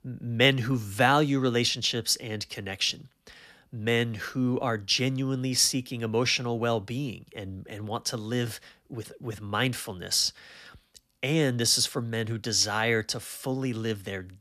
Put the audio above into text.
men who value relationships and connection, men who are genuinely seeking emotional well being and, and want to live with, with mindfulness. And this is for men who desire to fully live their